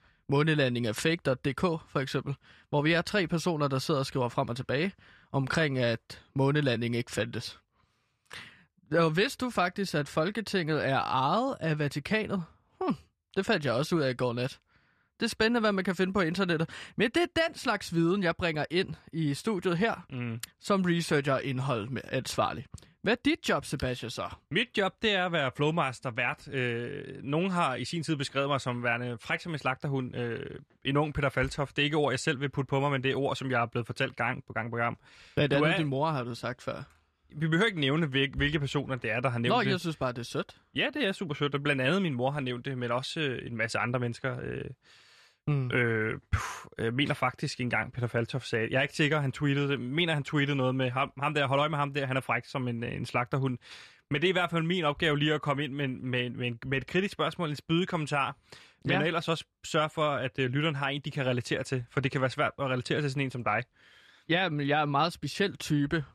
månedlanding af for eksempel, hvor vi er tre personer, der sidder og skriver frem og tilbage omkring, at månedlanding ikke fandtes. Og vidste du faktisk, at Folketinget er ejet af Vatikanet? Hm, det fandt jeg også ud af i går nat. Det er spændende, hvad man kan finde på internettet. Men det er den slags viden, jeg bringer ind i studiet her, mm. som researcher indhold med ansvarlig. Hvad er dit job, Sebastian, så? Mit job, det er at være flowmaster vært. Øh, Nogle har i sin tid beskrevet mig som værende fræk som en slagterhund. Øh, en ung Peter Faltoff, det er ikke ord, jeg selv vil putte på mig, men det er ord, som jeg er blevet fortalt gang på gang på gang. Hvad du er din mor har du sagt før? Vi behøver ikke nævne, hvilke personer det er, der har nævnt det. Nå, jeg synes bare, det er sødt. Ja, det er super sødt, og blandt andet min mor har nævnt det, men også øh, en masse andre mennesker, øh... Mm. Øh, puh, jeg mener faktisk engang Peter Faltoff sagde Jeg er ikke sikker Han tweetede. Mener han tweetede noget Med ham, ham der Hold øje med ham der Han er fræk som en, en slagterhund Men det er i hvert fald Min opgave lige At komme ind Med, med, med, en, med et kritisk spørgsmål En spydig kommentar ja. Men ellers også Sørge for at lytteren Har en de kan relatere til For det kan være svært At relatere til sådan en som dig Ja, men jeg er en meget speciel type,